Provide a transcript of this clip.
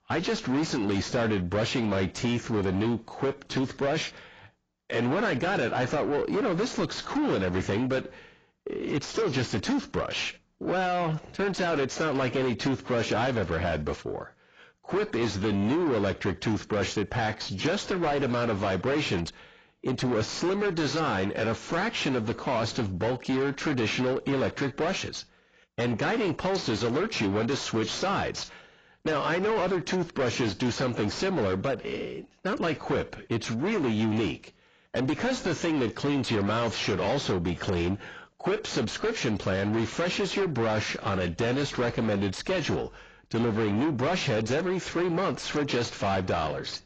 I just recently started brushing my teeth with a new Quip toothbrush, and when I got it, I thought, well, you know, this looks cool and everything, but it's still just a toothbrush. Well, turns out it's not like any toothbrush I've ever had before. Quip is the new electric toothbrush that packs just the right amount of vibrations into a slimmer design at a fraction of the cost of bulkier traditional electric brushes. And guiding pulses alert you when to switch sides. Now, I know other toothbrushes do something similar, but not like Quip. It's really unique. And because the thing that cleans your mouth should also be clean, Quip's subscription plan refreshes your brush on a dentist-recommended schedule. Delivering new brush heads every 3 months for just